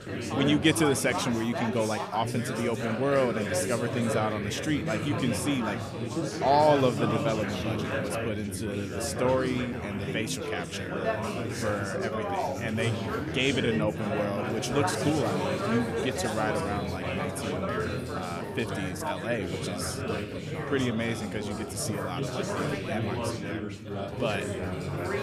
when you get to the section where you can go like off into the open world and discover things out on the street like you can see like all of the development budget was put into the story and the facial capture for everything and they gave it an open world which looks cool i mean you get to ride right around like 1950s la which is like pretty amazing because you get to see a lot of like the old landmarks in there but